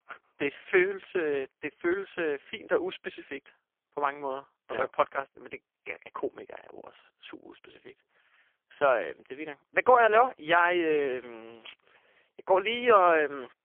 Det føles, det føles fint og uspecifikt på mange måder. Ja. Jeg podcast, men det er komik, jeg er jo også super uspecifikt. Så øh, det vidner. Hvad går jeg laver? Jeg, øh, jeg går lige og